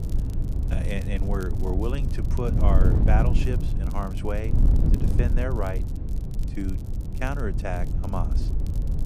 Uh, and and we're we're willing to put our battleships in harm's way to defend their right to counterattack Hamas.